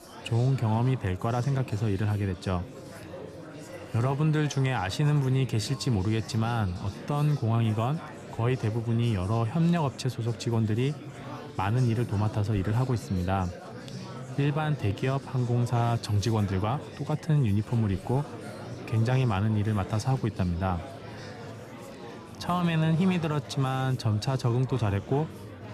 좋은 경험이 될 거라 생각해서 일을 하게 됐죠 여러분들 중에 아시는 분이 계실지 모르겠지만 어떤 공항이건 거의 대부분이 여러 협력업체 소속 직원들이 많은 일을 도맡아서 일을 하고 있습니다. 일반 대기업 항공사 정직원들과 똑같은 유니폼을 입고 굉장히 많은 일을 맡아서 하고 있답니다. 처음에는 힘이 들었지만 점차 적응도 잘했고